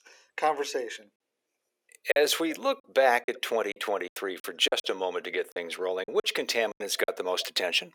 conversation as we look back at 2023 for just a moment to get things rolling which contaminants got the most attention